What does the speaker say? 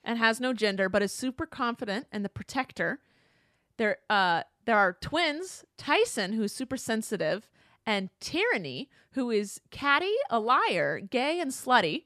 and has no gender but is super confident and the protector there, uh, there are twins tyson who's super sensitive and tyranny who is catty a liar gay and slutty